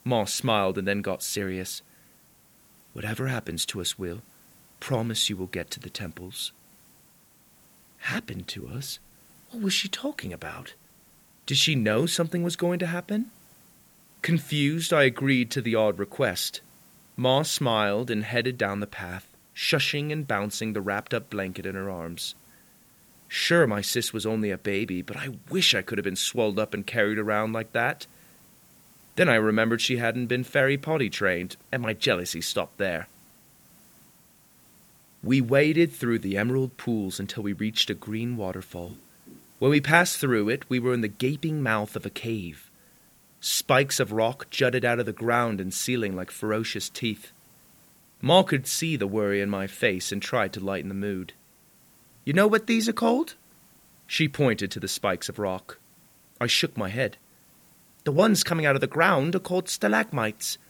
Ma smiled and then got serious. Whatever happens to us, Will, promise you will get to the temples. Happen to us? What was she talking about? Did she know something was going to happen? Confused, I agreed to the odd request. Ma smiled and headed down the path, shushing and bouncing the wrapped up blanket in her arms. Sure, my sis was only a baby, but I wish I could have been swelled up and carried around like that. Then I remembered she hadn't been fairy potty trained, and my jealousy stopped there. We waded through the emerald pools until we reached a green waterfall. When we passed through it, we were in the gaping mouth of a cave. Spikes of rock jutted out of the ground and ceiling like ferocious teeth. Ma could see the worry in my face and tried to lighten the mood. You know what these are called? She pointed to the spikes of rock. I shook my head. The ones coming out of the ground are called stalagmites,